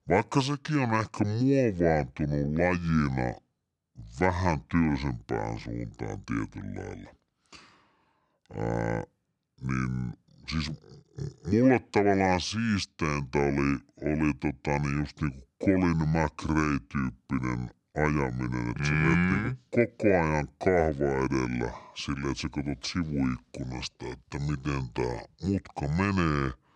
vaikka sekin on ehkä muovaantunut lajina vähän tylsempään suuntaan tietyllä lailla. Äh, niin siis mulle tavallaan siisteintä oli, oli tota, niin just niin kuin Colin McRae-tyyppinen ajaminen, että se mm-hmm. niin koko ajan kahva edellä silleen, että se katsot sivuikkunasta, että miten tämä mutka menee.